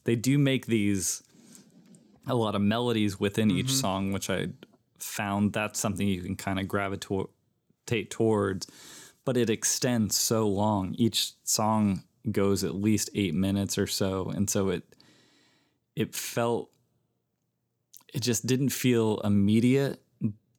They do make these a lot of melodies within mm-hmm. each song, which I found that's something you can kind of gravitate to Take towards, but it extends so long. Each song goes at least eight minutes or so. And so it it felt it just didn't feel immediate,